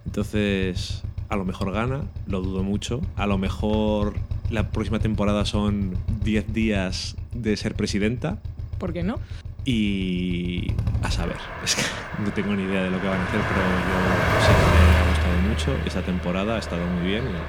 Entonces, a lo mejor gana, lo dudo mucho. A lo mejor la próxima temporada son diez días de ser presidenta. ¿Por qué no? Y a saber. Es que no tengo ni idea de lo que van a hacer, pero yo sé que me ha gustado mucho. Esta temporada ha estado muy bien y